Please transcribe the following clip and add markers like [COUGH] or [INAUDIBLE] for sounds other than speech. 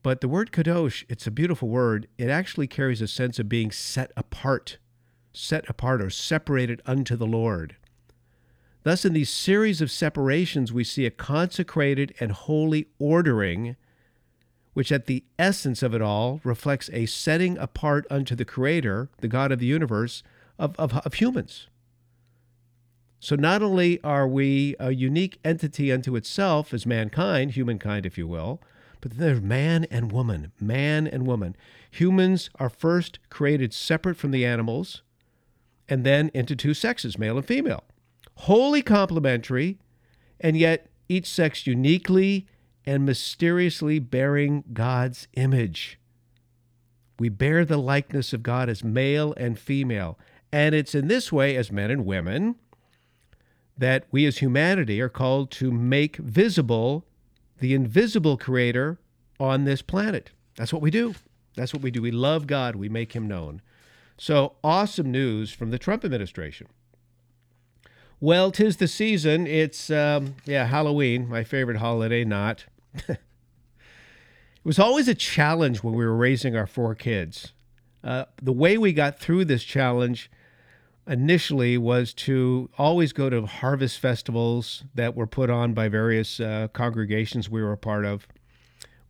but the word kadosh it's a beautiful word it actually carries a sense of being set apart set apart or separated unto the lord Thus, in these series of separations, we see a consecrated and holy ordering, which at the essence of it all reflects a setting apart unto the Creator, the God of the universe, of, of, of humans. So, not only are we a unique entity unto itself as mankind, humankind, if you will, but there's man and woman, man and woman. Humans are first created separate from the animals and then into two sexes male and female. Wholly complementary, and yet each sex uniquely and mysteriously bearing God's image. We bear the likeness of God as male and female. And it's in this way, as men and women, that we as humanity are called to make visible the invisible creator on this planet. That's what we do. That's what we do. We love God, we make him known. So, awesome news from the Trump administration. Well, tis the season. it's um, yeah Halloween, my favorite holiday, not. [LAUGHS] it was always a challenge when we were raising our four kids. Uh, the way we got through this challenge initially was to always go to harvest festivals that were put on by various uh, congregations we were a part of,